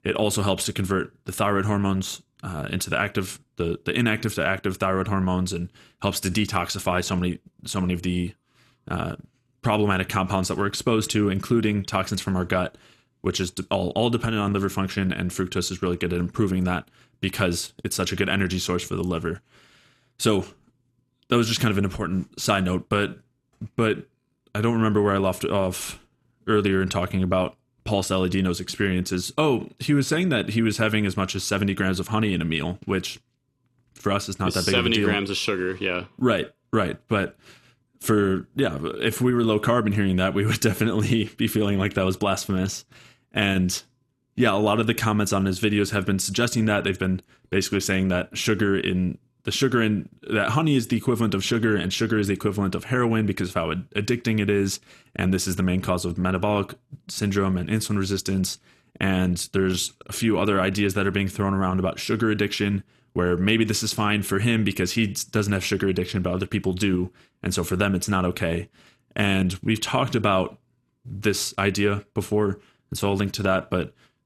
it also helps to convert the thyroid hormones uh, into the active the the inactive to active thyroid hormones and helps to detoxify so many so many of the uh, problematic compounds that we're exposed to including toxins from our gut which is all, all dependent on liver function and fructose is really good at improving that because it's such a good energy source for the liver so that was just kind of an important side note but but i don't remember where i left off earlier in talking about paul saladino's experiences oh he was saying that he was having as much as 70 grams of honey in a meal which for us is not it's that big of a deal 70 grams of sugar yeah right right but for yeah if we were low carb and hearing that we would definitely be feeling like that was blasphemous and yeah a lot of the comments on his videos have been suggesting that they've been basically saying that sugar in the sugar and that honey is the equivalent of sugar, and sugar is the equivalent of heroin because of how addicting it is. And this is the main cause of metabolic syndrome and insulin resistance. And there's a few other ideas that are being thrown around about sugar addiction, where maybe this is fine for him because he doesn't have sugar addiction, but other people do, and so for them it's not okay. And we've talked about this idea before, and so I'll link to that. But